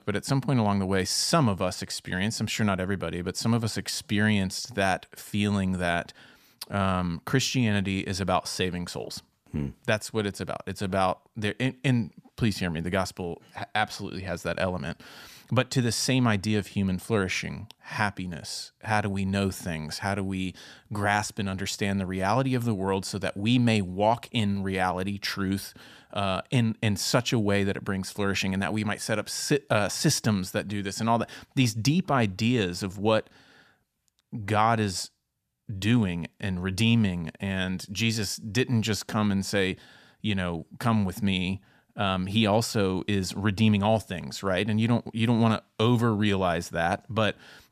but at some point along the way, some of us experienced—I'm sure not everybody—but some of us experienced that feeling that um, Christianity is about saving souls. Hmm. That's what it's about. It's about the and, and please hear me. The gospel absolutely has that element, but to the same idea of human flourishing, happiness. How do we know things? How do we grasp and understand the reality of the world so that we may walk in reality, truth, uh, in in such a way that it brings flourishing, and that we might set up si- uh, systems that do this and all that. These deep ideas of what God is doing and redeeming and Jesus didn't just come and say you know come with me um, he also is redeeming all things right and you don't you don't want to over realize that but